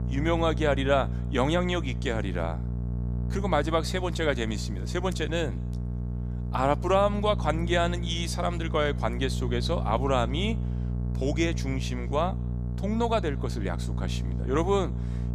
유명하게 하리라 영향력 있게 하리라 그리고 마지막 세 번째가 재미있습니다 세 번째는 아브라함과 관계하는 이 사람들과의 관계 속에서 아브라함이 복의 중심과 통로가 될 것을 약속하십니다 여러분